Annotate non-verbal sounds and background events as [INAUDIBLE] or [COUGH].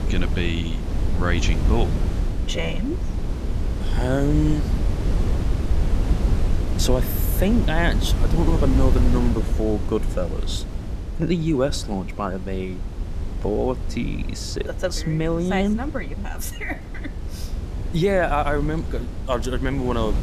going to be Raging Bull. James? Um... So I think I actually I don't know if I know the number for Goodfellas. I think the US launch might have made forty-six that's a very million. Size number you have there. [LAUGHS] yeah, I, I remember. I remember when I